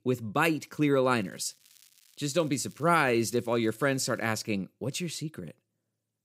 with bite clear aligners just don't be surprised if all your friends start asking what's your secret